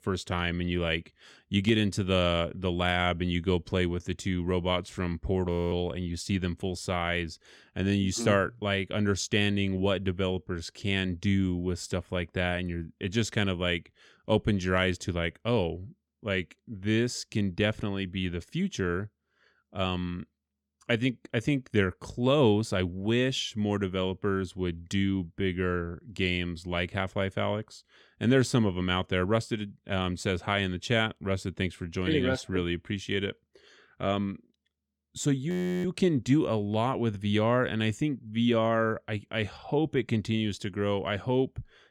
first time and you like you get into the the lab and you go play with the two robots from portal and you see them full size and then you start like understanding what developers can do with stuff like that and you're it just kind of like opens your eyes to like oh like this can definitely be the future um, I think, I think they're close. I wish more developers would do bigger games like Half Life Alex. And there's some of them out there. Rusted um, says hi in the chat. Rusted, thanks for joining yeah, us. Yeah. Really appreciate it. Um, so you can do a lot with VR. And I think VR, I, I hope it continues to grow. I hope,